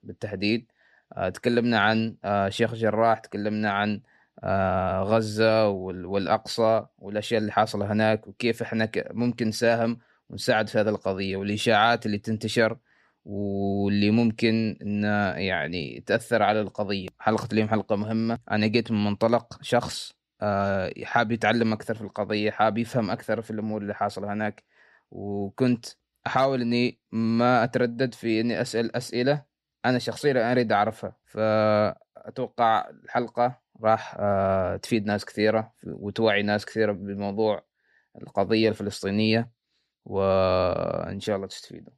بالتحديد تكلمنا عن شيخ جراح تكلمنا عن آه غزة والأقصى والأشياء اللي حاصلة هناك وكيف إحنا ممكن نساهم ونساعد في هذه القضية والإشاعات اللي تنتشر واللي ممكن إنه يعني تأثر على القضية حلقة اليوم حلقة مهمة أنا جيت من منطلق شخص آه حاب يتعلم أكثر في القضية حاب يفهم أكثر في الأمور اللي حاصلة هناك وكنت أحاول أني ما أتردد في أني أسأل أسئلة أنا شخصيا أريد أعرفها فأتوقع الحلقة راح تفيد ناس كثيرة وتوعي ناس كثيرة بموضوع القضية الفلسطينية وإن شاء الله تستفيدوا